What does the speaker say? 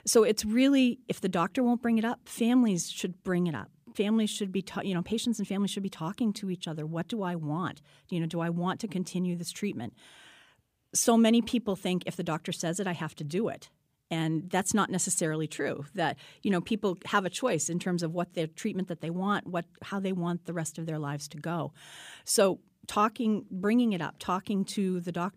So it's really, if the doctor won't bring it up, families should bring it up. Families should be, ta- you know, patients and families should be talking to each other. What do I want? You know, do I want to continue this treatment? So many people think if the doctor says it, I have to do it and that's not necessarily true that you know people have a choice in terms of what their treatment that they want what how they want the rest of their lives to go so talking bringing it up talking to the